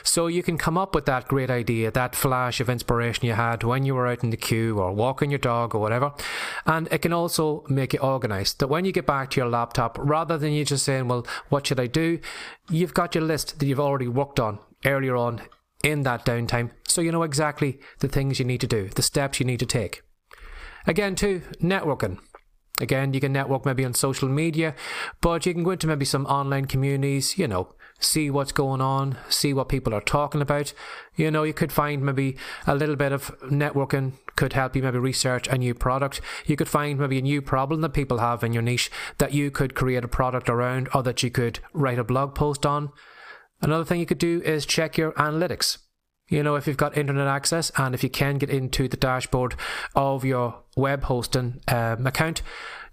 so you can come up with that great idea that flash of inspiration you had when you were out in the queue or walking your dog or whatever and it can also make you organized that when you get back to your laptop rather than you just saying well what should i do you've got your list that you've already worked on earlier on in that downtime so you know exactly the things you need to do the steps you need to take again to networking Again, you can network maybe on social media, but you can go into maybe some online communities, you know, see what's going on, see what people are talking about. You know, you could find maybe a little bit of networking could help you maybe research a new product. You could find maybe a new problem that people have in your niche that you could create a product around or that you could write a blog post on. Another thing you could do is check your analytics. You know, if you've got internet access and if you can get into the dashboard of your web hosting um, account,